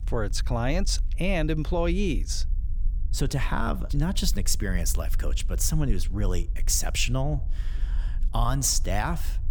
for its clients and employees. So, to have not just an experienced life coach, but someone who's really exceptional on staff